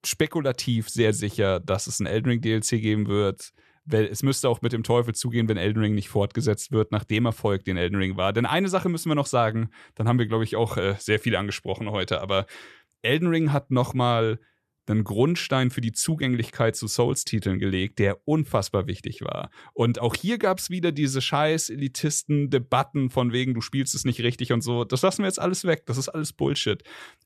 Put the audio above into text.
spekulativ sehr sicher, dass es ein Eldring DLC geben wird. Weil es müsste auch mit dem Teufel zugehen, wenn Elden Ring nicht fortgesetzt wird, nach dem Erfolg, den Elden Ring war. Denn eine Sache müssen wir noch sagen. Dann haben wir glaube ich auch sehr viel angesprochen heute. Aber Elden Ring hat noch mal. Den Grundstein für die Zugänglichkeit zu Souls-Titeln gelegt, der unfassbar wichtig war. Und auch hier gab es wieder diese Scheiß-Elitisten-Debatten von wegen du spielst es nicht richtig und so. Das lassen wir jetzt alles weg. Das ist alles Bullshit.